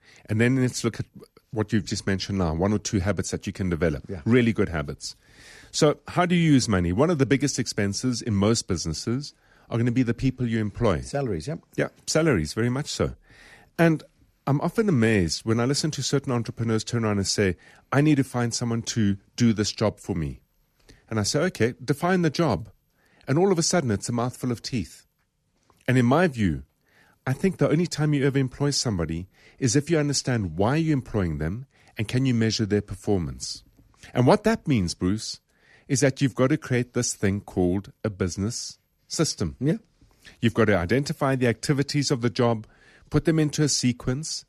And then let's look at what you've just mentioned now one or two habits that you can develop yeah. really good habits. So, how do you use money? One of the biggest expenses in most businesses are going to be the people you employ salaries, yep. Yeah, salaries, very much so. And I'm often amazed when I listen to certain entrepreneurs turn around and say, I need to find someone to do this job for me. And I say, okay, define the job. And all of a sudden, it's a mouthful of teeth. And in my view, I think the only time you ever employ somebody is if you understand why you're employing them and can you measure their performance. And what that means, Bruce, is that you've got to create this thing called a business system. Yeah. You've got to identify the activities of the job, put them into a sequence,